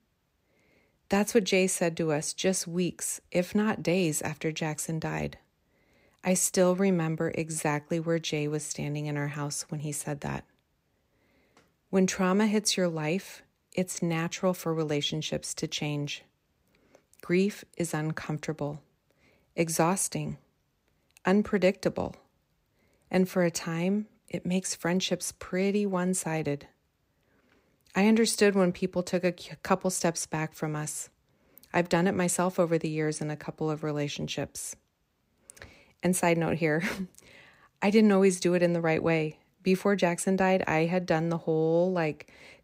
That's what Jay said to us just weeks, if not days, after Jackson died. I still remember exactly where Jay was standing in our house when he said that. When trauma hits your life, it's natural for relationships to change grief is uncomfortable exhausting unpredictable and for a time it makes friendships pretty one-sided i understood when people took a couple steps back from us i've done it myself over the years in a couple of relationships. and side note here i didn't always do it in the right way before jackson died i had done the whole like